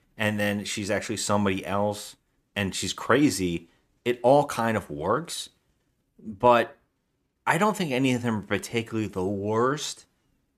and then she's actually somebody else and she's crazy, it all kind of works. But I don't think any of them are particularly the worst.